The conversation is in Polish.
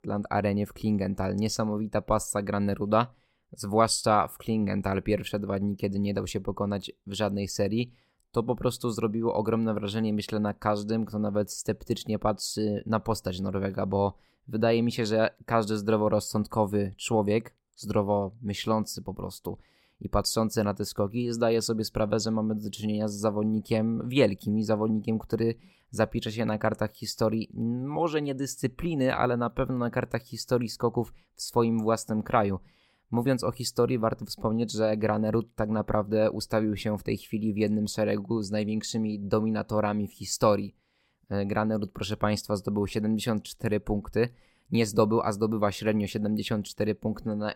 Arenie w Klingental. Niesamowita pasta ruda, zwłaszcza w Klingental. Pierwsze dwa dni, kiedy nie dał się pokonać w żadnej serii, to po prostu zrobiło ogromne wrażenie, myślę, na każdym, kto nawet sceptycznie patrzy na postać Norwega. Bo wydaje mi się, że każdy zdroworozsądkowy człowiek, myślący po prostu. I patrzący na te skoki, zdaję sobie sprawę, że mamy do czynienia z zawodnikiem wielkim i zawolnikiem, który zapisze się na kartach historii może nie dyscypliny, ale na pewno na kartach historii skoków w swoim własnym kraju. Mówiąc o historii, warto wspomnieć, że Granerud tak naprawdę ustawił się w tej chwili w jednym szeregu z największymi dominatorami w historii. Granerud proszę Państwa, zdobył 74 punkty. Nie zdobył, a zdobywa średnio 74 punkty na,